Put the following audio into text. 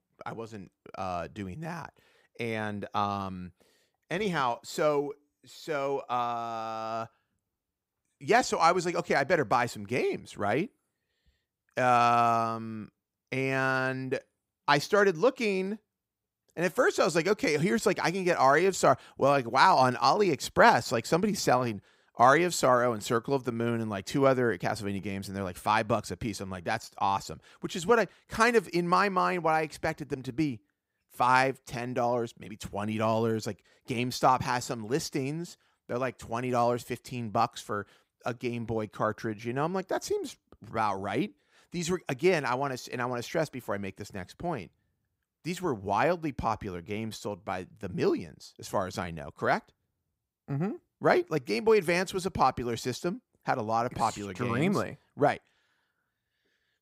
I wasn't uh, doing that. And um, anyhow, so so uh, yeah, So I was like, okay, I better buy some games, right? Um, and I started looking, and at first I was like, okay, here's like I can get of Star. Well, like wow, on AliExpress, like somebody's selling. Aria of Sorrow and Circle of the Moon and like two other Castlevania games and they're like five bucks a piece. I'm like, that's awesome. Which is what I kind of in my mind what I expected them to be. Five, ten dollars, maybe twenty dollars. Like GameStop has some listings. They're like twenty dollars, fifteen bucks for a Game Boy cartridge. You know, I'm like, that seems about right. These were again, I want to and I want to stress before I make this next point. These were wildly popular games sold by the millions, as far as I know, correct? Mm-hmm. Right? Like Game Boy Advance was a popular system, had a lot of popular Extremely. games. Extremely. Right.